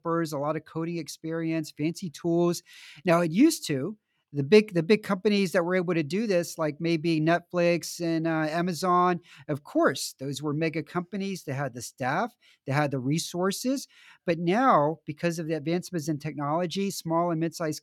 a lot of coding experience, fancy tools. Now it used to the big the big companies that were able to do this like maybe netflix and uh, amazon of course those were mega companies that had the staff they had the resources but now because of the advancements in technology small and